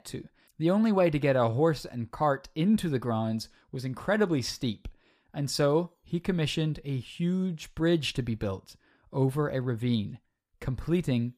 to the only way to get a horse and cart into the grounds was incredibly steep and so he commissioned a huge bridge to be built over a ravine completing